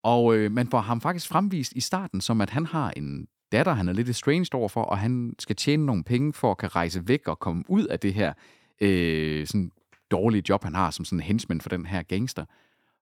Og øh, man får ham faktisk fremvist i starten, som at han har en datter, han er lidt estranged overfor, og han skal tjene nogle penge for at kan rejse væk og komme ud af det her øh, sådan dårlige job, han har som sådan hensmænd for den her gangster.